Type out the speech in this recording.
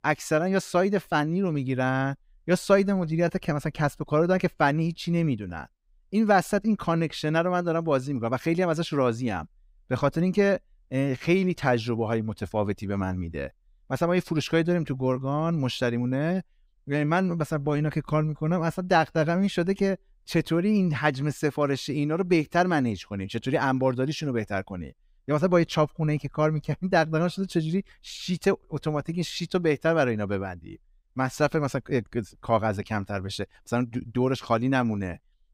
اکثرا یا ساید فنی رو میگیرن یا ساید مدیریت که مثلا کسب کار رو دارن که فنی چی نمیدونن این وسط این کانکشنر رو من دارم بازی میکنم و خیلی هم ازش راضی ام به خاطر اینکه خیلی تجربه های متفاوتی به من میده مثلا فروشگاهی داریم تو گرگان مشتریونه، یعنی من مثلا با اینا که کار میکنم اصلا دغدغه‌م این شده که چطوری این حجم سفارش اینا رو بهتر منیج کنیم چطوری انبارداریشون رو بهتر کنیم یا مثلا با یه چاپخونه که کار میکنیم دغدغه‌م شده چجوری شیت اتوماتیک این شیت رو بهتر برای اینا ببندی مصرف مثلا کاغذ کمتر بشه مثلا دورش خالی نمونه